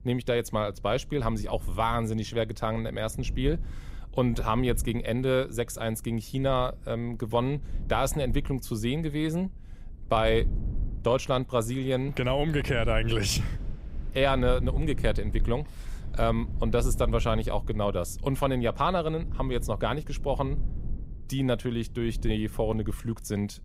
nehme ich da jetzt mal als Beispiel, haben sich auch wahnsinnig schwer getan im ersten Spiel. Und haben jetzt gegen Ende 6-1 gegen China ähm, gewonnen. Da ist eine Entwicklung zu sehen gewesen. Bei Deutschland, Brasilien. Genau umgekehrt eigentlich. Eher eine, eine umgekehrte Entwicklung. Ähm, und das ist dann wahrscheinlich auch genau das. Und von den Japanerinnen haben wir jetzt noch gar nicht gesprochen, die natürlich durch die Vorrunde geflügt sind